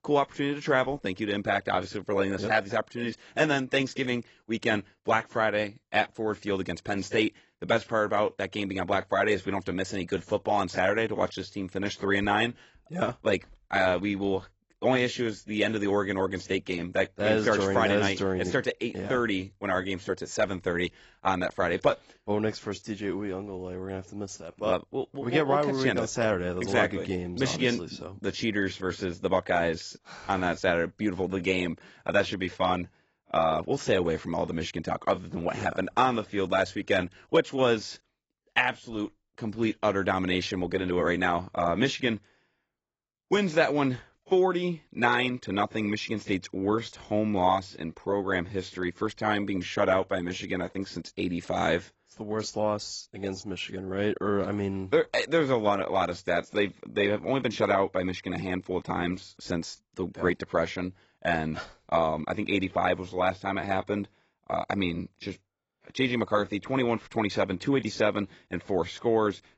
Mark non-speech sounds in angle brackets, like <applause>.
cool opportunity to travel. Thank you to Impact, obviously, for letting us yep. have these opportunities. And then Thanksgiving weekend, Black Friday at Ford Field against Penn State. The best part about that game being on Black Friday is we don't have to miss any good football on Saturday to watch this team finish three and nine. Yeah, like uh, we will the only issue is the end of the oregon-oregon state game that, game that starts during, friday that night it the, starts at 8.30 yeah. when our game starts at 7.30 on that friday but bo first t.j Uyungle, we're going to have to miss that but uh, we'll, we'll, we get we'll, we'll rivalry right on saturday There's exactly. a lot of good games. michigan so the cheaters versus the buckeyes <sighs> on that saturday beautiful the game uh, that should be fun uh, we'll stay away from all the michigan talk other than what yeah. happened on the field last weekend which was absolute complete utter domination we'll get into it right now uh, michigan wins that one 49 to nothing Michigan state's worst home loss in program history first time being shut out by Michigan I think since 85. it's the worst loss against Michigan right or I mean there, there's a lot a lot of stats they've they have only been shut out by Michigan a handful of times since the okay. Great Depression and um, I think 85 was the last time it happened uh, I mean just JJ McCarthy 21 for 27 287 and four scores